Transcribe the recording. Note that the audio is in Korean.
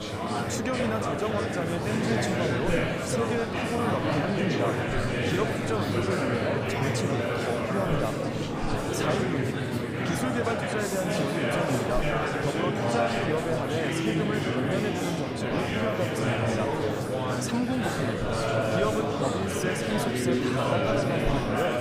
추경이나 재정 확장의 땜질 처방으론 세계의 파고를 넘기 힘듭니다. 기업 투자 의혹을 유인할 정책이 더 필요합니다. 4196님, 기술 개발 투자에 대한 지원이 우선입니다. 더불어 투자한 기업에 한해 세금을 감면해 주는 정책이 필요하다고 생각합니다. 3098님, 기업은 법인세, 상속세 다 깎아달라고 하는데